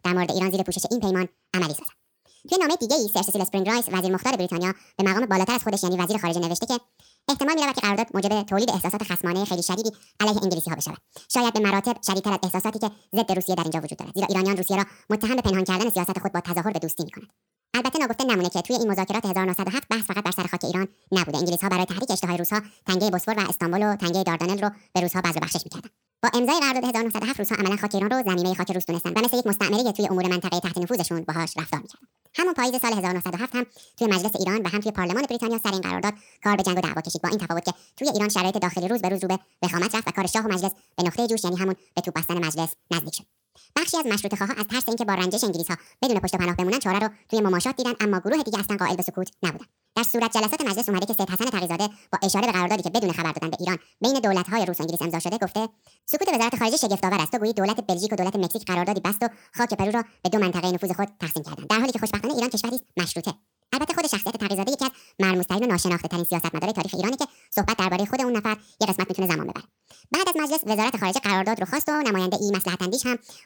در مورد ایران زیر پوشش این پیمان عملی سازند. توی نامه دیگه ای سر سپرینگ رایس وزیر مختار بریتانیا به مقام بالاتر از خودش یعنی وزیر خارجه نوشته که احتمال می رود که قرارداد موجب تولید احساسات خسمانه خیلی شدیدی علیه انگلیسی ها بشود. شاید به مراتب شدیدتر از احساساتی که ضد روسیه در اینجا وجود دارد زیرا ایرانیان روسیه را متهم به پنهان کردن سیاست خود با تظاهر به دوستی می کند. البته ناگفته نمونه که توی این مذاکرات 1907 بحث فقط بر سر خاک ایران نبوده. انگلیس ها برای تحریک اشتهای روس ها تنگه بوسفور و استانبول و تنگه داردانل رو به روس ها و بخشش می کردن. با امضای قرارداد 1907 روس ها عملا خاک ایران رو زمیمه خاک روس دونستن و مثل یک مستعمره توی امور منطقه تحت نفوذشون باهاش رفتار می کردن. همون پاییز سال 1907 هم توی مجلس ایران و هم توی پارلمان بریتانیا سر این قرارداد کار به جنگ و دعوا کشید با این تفاوت که توی ایران شرایط داخلی روز به روز رو به وخامت رفت و کار شاه و مجلس به نقطه جوش یعنی همون به توپ بستن مجلس نزدیک شد بخشی از مشروط خواها از ترس اینکه با رنجش انگلیس ها بدون پشت و پناه بمونن چاره رو توی مماشات دیدن اما گروه دیگه اصلا قائل به سکوت نبودن در صورت جلسات مجلس اومده که سید حسن تقیزاده با اشاره به قراردادی که بدون خبر دادن به ایران بین دولت‌های روس و انگلیس امضا شده گفته سکوت وزارت خارجه شگفت‌آور است تو گویی دولت بلژیک و دولت مکزیک قراردادی بست و خاک پرو را به دو منطقه نفوذ خود تقسیم کردند در حالی که خوشبختانه ایران کشوری است مشروطه البته خود شخصیت تقیزاده یکی از مرموزترین و ناشناخته ترین سیاست تاریخ ایرانه که صحبت درباره خود اون نفر یه قسمت میتونه زمان ببره بعد از مجلس وزارت خارجه قرارداد رو خواست و نماینده ای اندیش هم